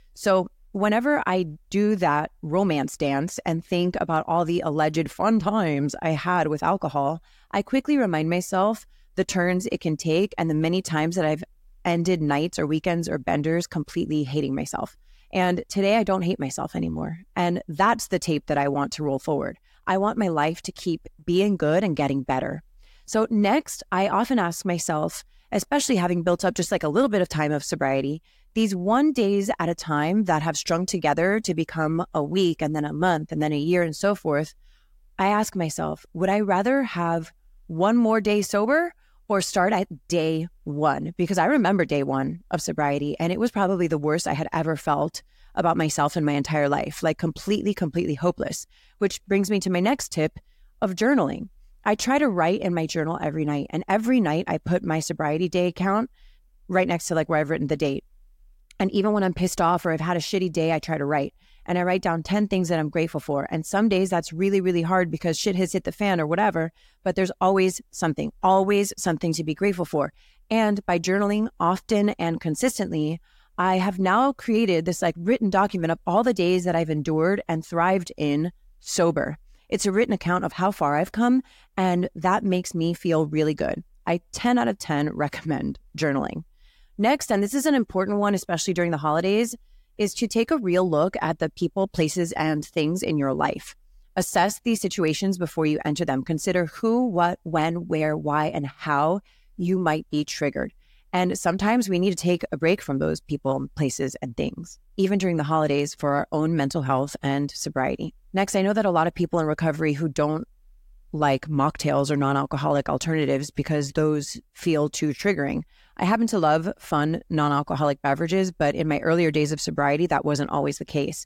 So Whenever I do that romance dance and think about all the alleged fun times I had with alcohol, I quickly remind myself the turns it can take and the many times that I've ended nights or weekends or benders completely hating myself. And today I don't hate myself anymore. And that's the tape that I want to roll forward. I want my life to keep being good and getting better. So, next, I often ask myself, especially having built up just like a little bit of time of sobriety these one days at a time that have strung together to become a week and then a month and then a year and so forth i ask myself would i rather have one more day sober or start at day one because i remember day one of sobriety and it was probably the worst i had ever felt about myself in my entire life like completely completely hopeless which brings me to my next tip of journaling i try to write in my journal every night and every night i put my sobriety day account right next to like where i've written the date and even when I'm pissed off or I've had a shitty day, I try to write and I write down 10 things that I'm grateful for. And some days that's really, really hard because shit has hit the fan or whatever, but there's always something, always something to be grateful for. And by journaling often and consistently, I have now created this like written document of all the days that I've endured and thrived in sober. It's a written account of how far I've come. And that makes me feel really good. I 10 out of 10 recommend journaling. Next, and this is an important one, especially during the holidays, is to take a real look at the people, places, and things in your life. Assess these situations before you enter them. Consider who, what, when, where, why, and how you might be triggered. And sometimes we need to take a break from those people, places, and things, even during the holidays for our own mental health and sobriety. Next, I know that a lot of people in recovery who don't like mocktails or non-alcoholic alternatives because those feel too triggering. I happen to love fun non-alcoholic beverages, but in my earlier days of sobriety, that wasn't always the case.